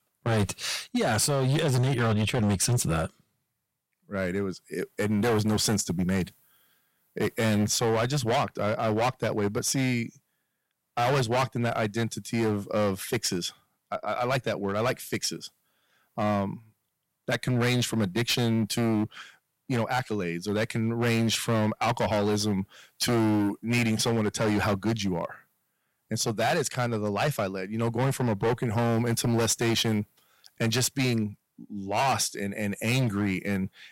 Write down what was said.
right yeah so you as an eight year old you try to make sense of that right it was it, and there was no sense to be made it, and so i just walked I, I walked that way but see i always walked in that identity of of fixes i, I like that word i like fixes um that can range from addiction to you know, accolades or that can range from alcoholism to needing someone to tell you how good you are. And so that is kind of the life I led, you know, going from a broken home into molestation and just being lost and, and angry and